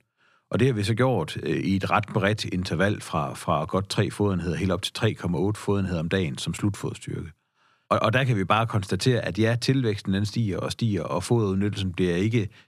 Og det har vi så gjort øh, i et ret bredt interval fra, fra godt tre fodenheder, helt op til 3,8 fodenheder om dagen som slutfodstyrke. Og der kan vi bare konstatere, at ja, tilvæksten den stiger og stiger, og foderudnyttelsen bliver ikke